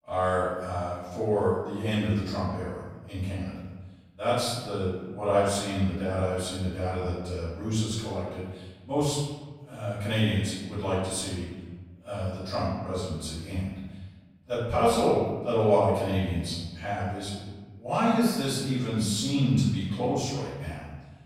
are uh, for the end of the Trump era in Canada. That's the what I've seen. The data I've seen. The data that uh, Bruce has collected. Most uh, Canadians would like to see uh, the Trump presidency end. The puzzle that a lot of Canadians have is why is this even seen to be close right now?